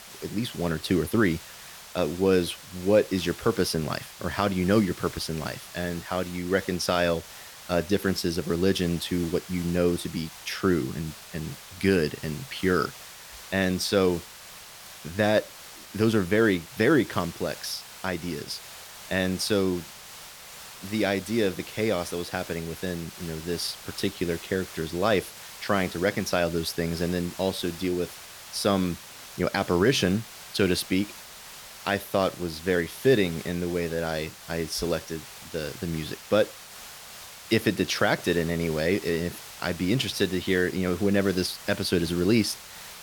at least one or two or three uh, was what is your purpose in life or how do you know your purpose in life and how do you reconcile uh, differences of religion to what you know to be true and and good and pure and so that those are very very complex ideas and so the idea of the chaos that was happening within you know this particular character's life trying to reconcile those things and then also deal with some you know apparition so to speak i thought was very fitting in the way that i i selected the the music but if it detracted in any way if i'd be interested to hear you know whenever this episode is released